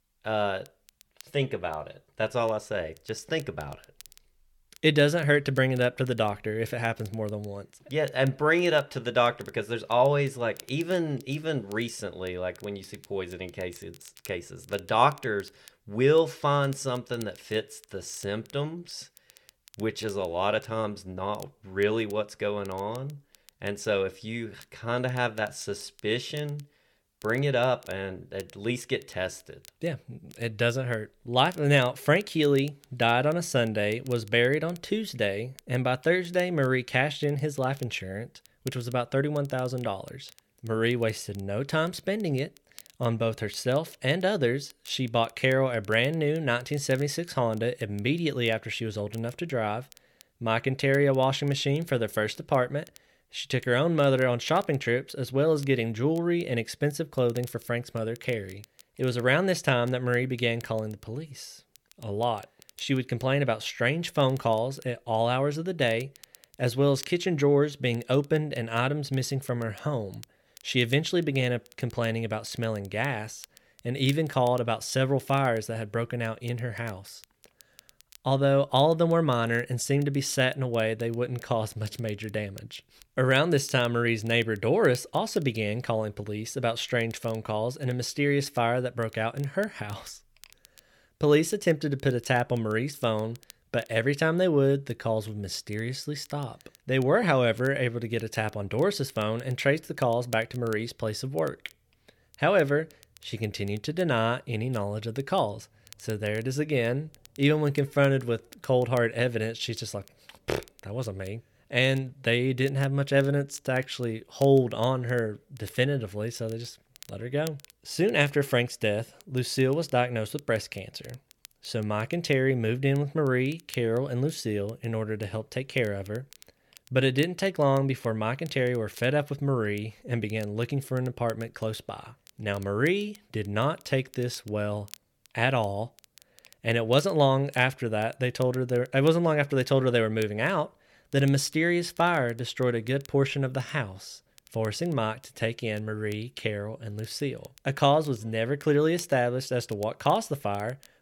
uh, think about it. That's all I say. Just think about it. It doesn't hurt to bring it up to the doctor if it happens more than once. Yeah, and bring it up to the doctor because there's always like, even even recently, like when you see poisoning cases, cases, the doctors. We'll find something that fits the symptoms, which is a lot of times not really what's going on. And so if you kind of have that suspicion, bring it up and at least get tested. Yeah, it doesn't hurt. Life now, Frank Healy died on a Sunday, was buried on Tuesday, and by Thursday, Marie cashed in his life insurance, which was about thirty-one thousand dollars. Marie wasted no time spending it. On both herself and others, she bought Carol a brand new 1976 Honda immediately after she was old enough to drive, Mike and Terry a washing machine for their first apartment. She took her own mother on shopping trips, as well as getting jewelry and expensive clothing for Frank's mother, Carrie. It was around this time that Marie began calling the police a lot. She would complain about strange phone calls at all hours of the day, as well as kitchen drawers being opened and items missing from her home. She eventually began complaining about smelling gas and even called about several fires that had broken out in her house. Although all of them were minor and seemed to be set in a way, they wouldn't cause much major damage. Around this time, Marie's neighbor Doris also began calling police about strange phone calls and a mysterious fire that broke out in her house. Police attempted to put a tap on Marie's phone. But every time they would, the calls would mysteriously stop. They were, however, able to get a tap on Doris's phone and trace the calls back to Marie's place of work. However, she continued to deny any knowledge of the calls. So there it is again. Even when confronted with cold, hard evidence, she's just like, that wasn't me. And they didn't have much evidence to actually hold on her definitively, so they just let her go. Soon after Frank's death, Lucille was diagnosed with breast cancer. So Mike and Terry moved in with Marie, Carol, and Lucille in order to help take care of her. But it didn't take long before Mike and Terry were fed up with Marie and began looking for an apartment close by. Now Marie did not take this well at all, and it wasn't long after that they told her it wasn't long after they told her they were moving out that a mysterious fire destroyed a good portion of the house, forcing Mike to take in Marie, Carol, and Lucille. A cause was never clearly established as to what caused the fire,